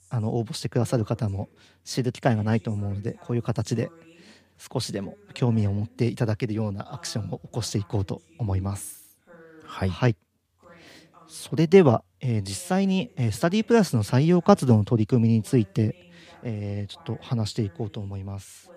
あの応募してくださる方も知る機会がないと思うのでこういう形で少しでも興味を持っていただけるようなアクションを起こしていこうと思います。はい、はいそれでは、えー、実際にスタディープラスの採用活動の取り組みについて、えー、ちょっと話していこうと思います